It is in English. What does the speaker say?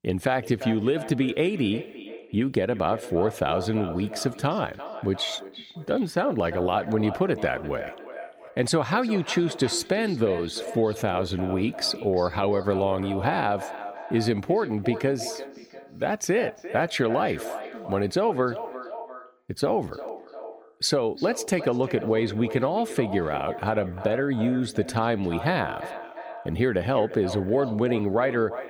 In fact, if you live to be 80, you get about 4,000 weeks of time, which doesn't sound like a lot when you put it that way. And so, how you choose to spend those 4,000 weeks or however long you have is important because that's it. That's your life. When it's over, it's over. So let's take a look at ways we can all figure out how to better use the time we have. And here to help is award winning writer